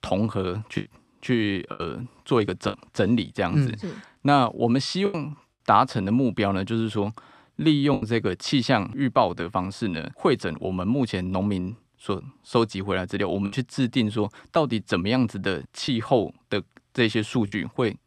同和去去呃做一个整整理这样子、嗯，那我们希望达成的目标呢，就是说利用这个气象预报的方式呢，会诊我们目前农民。所收集回来资料，我们去制定说，到底怎么样子的气候的这些数据会